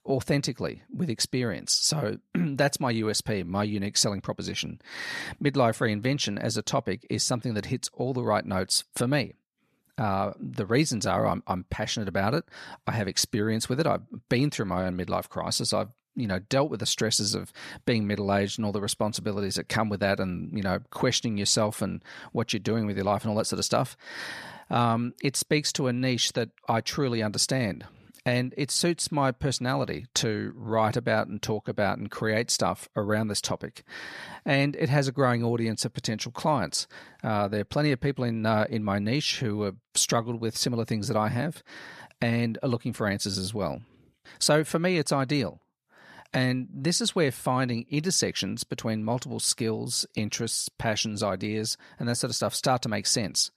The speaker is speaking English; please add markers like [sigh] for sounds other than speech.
authentically with experience. So [clears throat] that's my USP, my unique selling proposition. Midlife reinvention as a topic is something that hits all the right notes for me. Uh, the reasons are, I'm, I'm passionate about it. I have experience with it. I've been through my own midlife crisis. I've, you know, dealt with the stresses of being middle aged and all the responsibilities that come with that, and you know, questioning yourself and what you're doing with your life and all that sort of stuff. Um, it speaks to a niche that I truly understand. And it suits my personality to write about and talk about and create stuff around this topic, and it has a growing audience of potential clients. Uh, there are plenty of people in uh, in my niche who have struggled with similar things that I have, and are looking for answers as well. So for me, it's ideal, and this is where finding intersections between multiple skills, interests, passions, ideas, and that sort of stuff start to make sense.